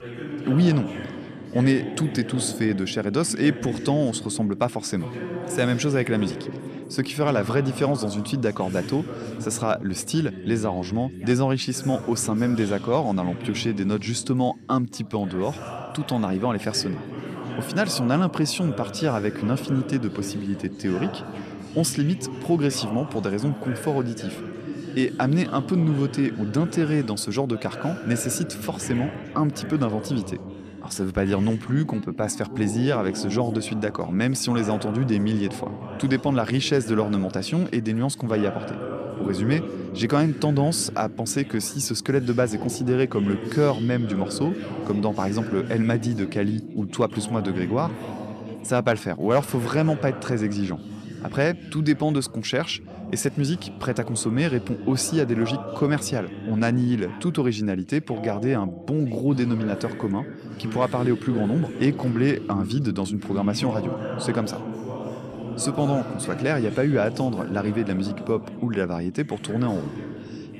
Oui et non. On est toutes et tous faits de chair et d'os, et pourtant, on se ressemble pas forcément. C'est la même chose avec la musique. Ce qui fera la vraie différence dans une suite d'accords bateau, ça sera le style, les arrangements, des enrichissements au sein même des accords, en allant piocher des notes justement un petit peu en dehors, tout en arrivant à les faire sonner. Au final, si on a l'impression de partir avec une infinité de possibilités théoriques, on se limite progressivement pour des raisons de confort auditif. Et amener un peu de nouveauté ou d'intérêt dans ce genre de carcan nécessite forcément un petit peu d'inventivité. Alors ça ne veut pas dire non plus qu'on peut pas se faire plaisir avec ce genre de suite d'accords, même si on les a entendus des milliers de fois. Tout dépend de la richesse de l'ornementation et des nuances qu'on va y apporter. Pour résumer, j'ai quand même tendance à penser que si ce squelette de base est considéré comme le cœur même du morceau, comme dans par exemple El m'a dit de Kali ou Toi plus moi de Grégoire, ça va pas le faire, ou alors faut vraiment pas être très exigeant. Après, tout dépend de ce qu'on cherche, et cette musique, prête à consommer, répond aussi à des logiques commerciales. On annihile toute originalité pour garder un bon gros dénominateur commun qui pourra parler au plus grand nombre et combler un vide dans une programmation radio. C'est comme ça. Cependant, qu'on soit clair, il n'y a pas eu à attendre l'arrivée de la musique pop ou de la variété pour tourner en rond.